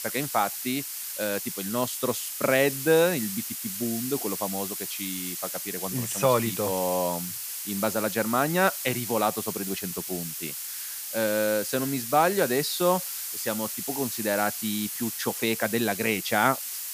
perché infatti eh, tipo il nostro spread il btp bund quello famoso che ci fa capire quando è solito in base alla germania è rivolato sopra i 200 punti eh, se non mi sbaglio adesso siamo tipo considerati più ciofeca della grecia